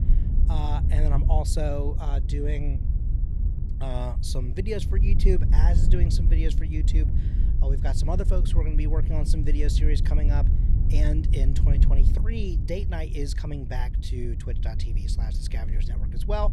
Uh, and then I'm also uh, doing uh, some videos for YouTube, as is doing some videos for YouTube. Uh, we've got some other folks who are going to be working on some video series coming up. And in 2023, Date Night is coming back to twitch.tv slash The Scavengers Network as well.